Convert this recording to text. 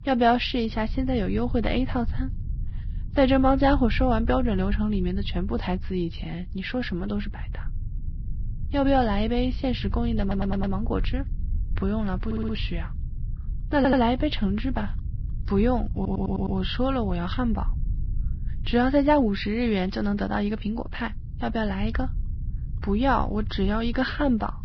要不要试一下现在有优惠的 A 套餐？在这帮家伙说完标准流程里面的全部台词以前，你说什么都是白搭。要不要来一杯限时供应的芒果汁？不用了，不需要。那来一杯橙汁吧。不用，我说了，我要汉堡。只要再加五十日元就能得到一个苹果派，要不要来一个？不要，我只要一个汉堡